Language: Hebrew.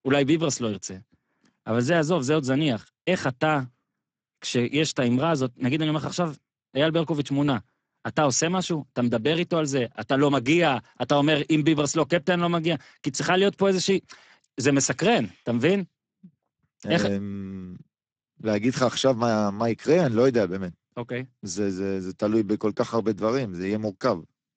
אולי ביברס לא ירצה. אבל זה עזוב, זה עוד זניח. איך אתה, כשיש את האמרה הזאת, נגיד אני אומר לך עכשיו, אייל ברקוביץ' מונה. אתה עושה משהו? אתה מדבר איתו על זה? אתה לא מגיע? אתה אומר, אם ביברס לא קפטן, לא מגיע? כי צריכה להיות פה איזושהי... זה מסקרן, אתה מבין? איך... להגיד לך עכשיו מה יקרה? אני לא יודע באמת. אוקיי. זה תלוי בכל כך הרבה דברים, זה יהיה מורכב,